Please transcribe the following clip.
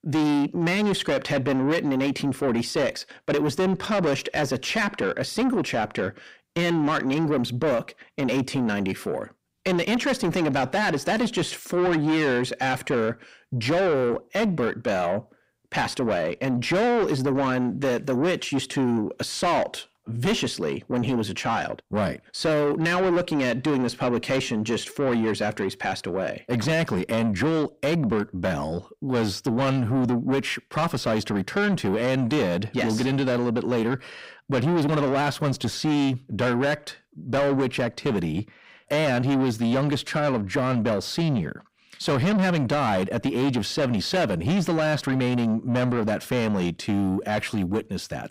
the manuscript had been written in 1846, but it was then published as a chapter, a single chapter, in Martin Ingram's book in 1894. And the interesting thing about that is that is just four years after. Joel Egbert Bell passed away. And Joel is the one that the witch used to assault viciously when he was a child. Right. So now we're looking at doing this publication just four years after he's passed away. Exactly. And Joel Egbert Bell was the one who the witch prophesied to return to and did. Yes. We'll get into that a little bit later. But he was one of the last ones to see direct Bell witch activity. And he was the youngest child of John Bell Sr. So, him having died at the age of 77, he's the last remaining member of that family to actually witness that.